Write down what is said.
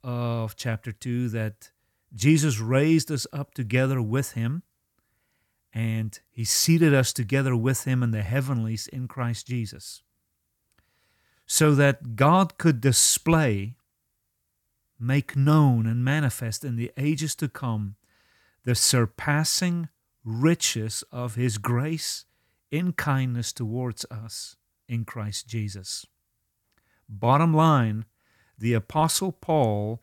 of chapter 2 that Jesus raised us up together with him and he seated us together with him in the heavenlies in Christ Jesus so that God could display. Make known and manifest in the ages to come the surpassing riches of his grace in kindness towards us in Christ Jesus. Bottom line, the Apostle Paul